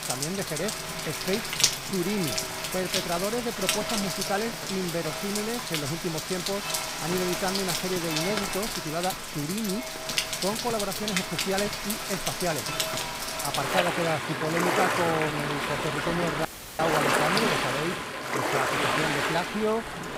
también de Jerez, Space Surimi. ...perpetradores de propuestas musicales inverosímiles... ...que en los últimos tiempos han ido editando una serie de inéditos... ...titulada Surimix, con colaboraciones especiales y espaciales... ...aparcada queda su polémica con el puertorriqueño Raúl Alejandro... ...ya sabéis, esa acusación de plagio...